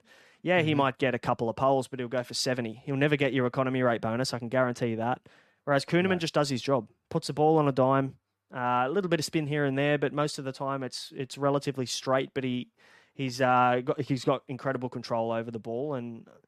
yeah, mm-hmm. he might get a couple of poles, but he'll go for seventy. He'll never get your economy rate bonus. I can guarantee you that. Whereas Kuhneman yeah. just does his job, puts a ball on a dime, a uh, little bit of spin here and there, but most of the time it's it's relatively straight. But he he's uh, got, he's got incredible control over the ball, and